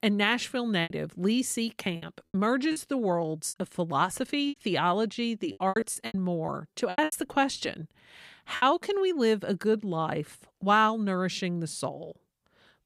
and Nashville native Lee C. Camp merges the worlds of philosophy, theology, the arts, and more to ask the question how can we live a good life while nourishing the soul?